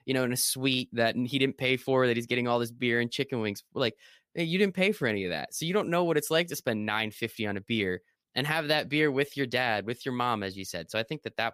you know in a suite that he didn't pay for that he's getting all this beer and chicken wings like you didn't pay for any of that so you don't know what it's like to spend 950 on a beer and have that beer with your dad with your mom as you said so i think that that